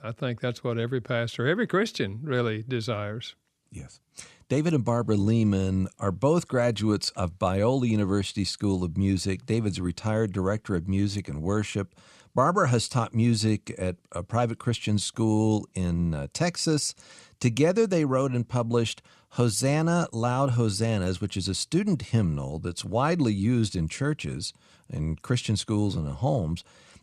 i think that's what every pastor every christian really desires yes David and Barbara Lehman are both graduates of Biola University School of Music. David's a retired director of music and worship. Barbara has taught music at a private Christian school in uh, Texas. Together, they wrote and published Hosanna Loud Hosannas, which is a student hymnal that's widely used in churches, in Christian schools, and in homes.